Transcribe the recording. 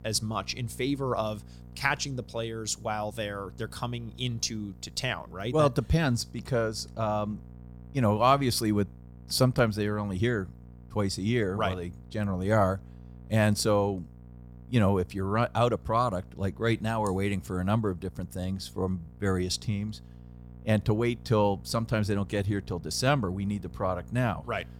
as much in favor of catching the players while they're they're coming into to town right well that, it depends because um you know obviously with sometimes they are only here twice a year right while they generally are and so you know if you're out of product like right now we're waiting for a number of different things from various teams and to wait till sometimes they don't get here till december we need the product now right